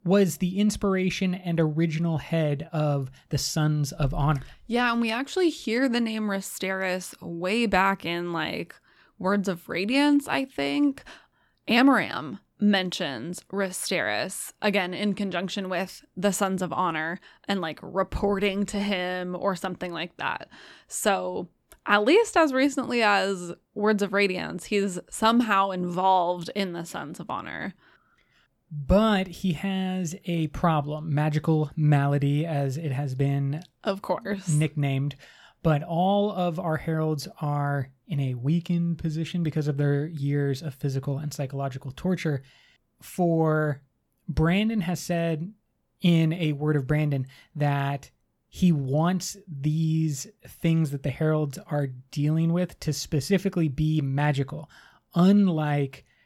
was the inspiration and original head of the Sons of Honor. Yeah, and we actually hear the name Risteris way back in like Words of Radiance, I think. Amaram mentions risteris again in conjunction with the sons of honor and like reporting to him or something like that so at least as recently as words of radiance he's somehow involved in the sons of honor but he has a problem magical malady as it has been of course nicknamed but all of our heralds are in a weakened position because of their years of physical and psychological torture for brandon has said in a word of brandon that he wants these things that the heralds are dealing with to specifically be magical unlike